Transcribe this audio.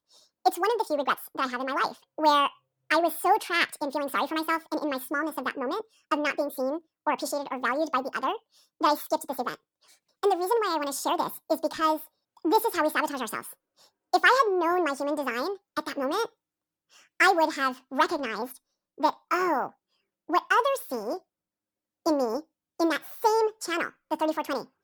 It's one of the few regrets that I have in my life where. I was so trapped in feeling sorry for myself and in my smallness of that moment of not being seen or appreciated or valued by the other that I skipped this event. And the reason why I wanna share this is because this is how we sabotage ourselves. If I had known my human design at that moment, I would have recognized that, oh, what others see in me in that same channel, the 3420,